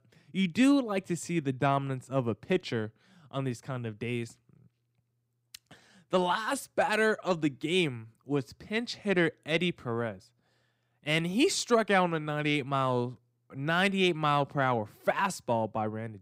you do like to see the dominance of a pitcher on these kind of days. The last batter of the game was pinch hitter Eddie Perez. And he struck out on a 98-mile. 98 mile per hour fastball by Randy